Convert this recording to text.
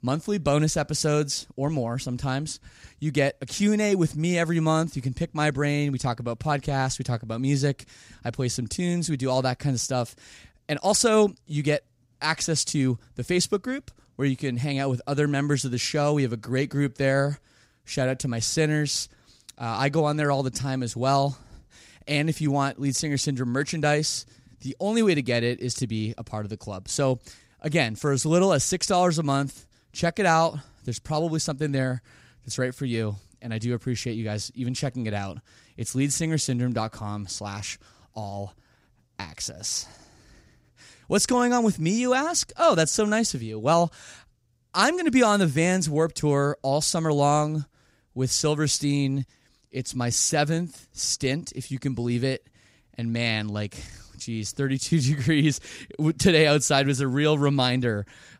monthly bonus episodes or more sometimes. You get a QA with me every month. You can pick my brain. We talk about podcasts. We talk about music. I play some tunes. We do all that kind of stuff. And also, you get Access to the Facebook group where you can hang out with other members of the show. We have a great group there. Shout out to my sinners. Uh, I go on there all the time as well. And if you want Lead Singer Syndrome merchandise, the only way to get it is to be a part of the club. So, again, for as little as $6 a month, check it out. There's probably something there that's right for you. And I do appreciate you guys even checking it out. It's slash all access. What's going on with me, you ask, oh, that's so nice of you. well, I'm going to be on the Van's warp tour all summer long with silverstein. It's my seventh stint, if you can believe it, and man, like geez, thirty two degrees today outside was a real reminder